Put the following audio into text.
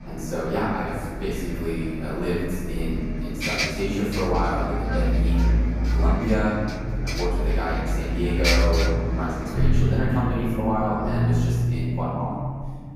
And so, yeah, I've basically lived in, in Southeast Asia for a while, I lived in Medellin, Colombia. I worked with a guy in San Diego who runs an experiential dinner company for a while and was just in Guatemala